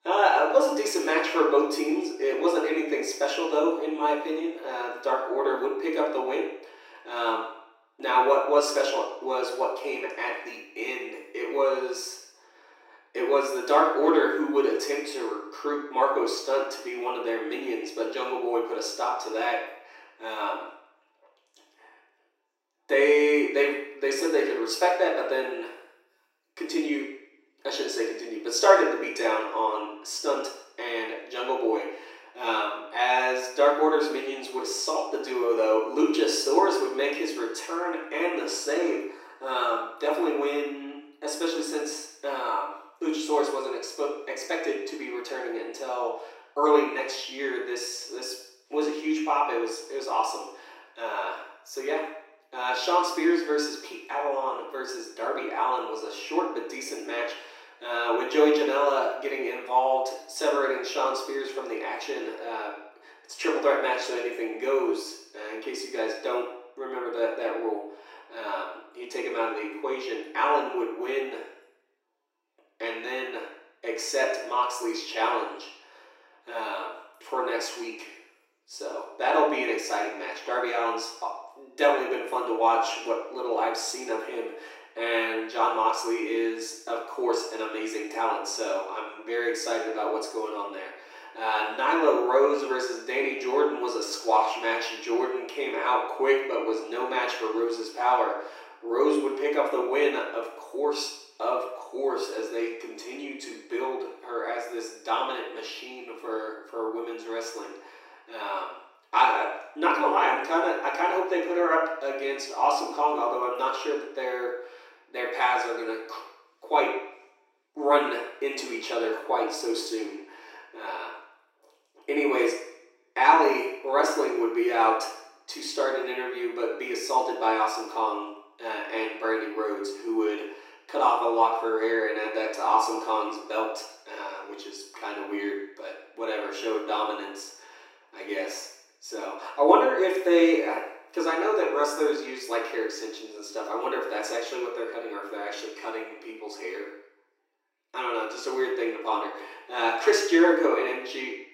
Uh, it was a decent match for both teams. It wasn't anything special though. In my opinion, uh, the dark order would pick up the win. Um, now what was special was what came at the end. It was, it was the dark order who would attempt to recruit Marco stunt to be one of their minions. But jungle boy put a stop to that. Um, they, they they said they could respect that, but then continue. I shouldn't say continue, but started the beatdown on Stunt and Jungle Boy. Um, as Dark Order's minions would assault the duo, though Luchasaurus would make his return and the save. Um, definitely win, especially since uh, Luchasaurus wasn't expo- expected to be returning until early next year. This this was a huge pop. It was it was awesome. Uh, so yeah. Uh, Sean Spears versus Pete Avalon versus Darby Allen was a short but decent match, uh, with Joey Janela getting involved, separating Sean Spears from the action. Uh, it's a triple threat match, so anything goes. Uh, in case you guys don't remember that that rule, um, he would take him out of the equation. Allen would win, and then accept Moxley's challenge uh, for next week. So that'll be an exciting match. Darby Allen's. Definitely been fun to watch what little I've seen of him. And John Moxley is, of course, an amazing talent. So I'm very excited about what's going on there. Uh, Nyla Rose versus Danny Jordan was a squash match. Jordan came out quick, but was no match for Rose's power. Rose would pick up the win, of course, of course, as they continue to build her as this dominant machine for for women's wrestling. Um, I. Not gonna lie, I'm kind of I kind of hope they put her up against Awesome Kong, although I'm not sure that their their paths are gonna quite run into each other quite so soon. Uh, anyways, Allie wrestling would be out to start an interview, but be assaulted by Awesome Kong uh, and Brandy Rhodes, who would cut off a lock for her hair and add that to Awesome Kong's belt, uh, which is kind of weird, but whatever. Show dominance, I guess. So I wonder if they, because uh, I know that wrestlers use like hair extensions and stuff. I wonder if that's actually what they're cutting, or if they're actually cutting people's hair. I don't know. Just a weird thing to ponder. Uh, Chris Jericho and MG,